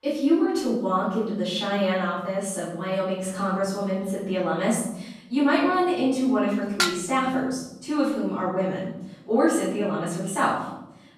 If you were to walk into the Cheyenne office of Wyoming's Congresswoman Cynthia Lummis, you might run into one of her three staffers, two of whom are women, or Cynthia Lummis herself.